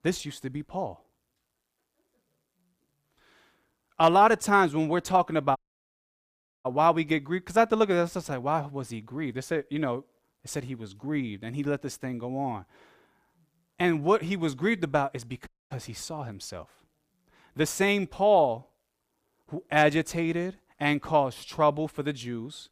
this used to be Paul a lot of times when we're talking about why we get grieved, because I have to look at this like, why was he grieved? They said, you know, it said he was grieved and he let this thing go on. And what he was grieved about is because he saw himself. The same Paul who agitated and caused trouble for the Jews,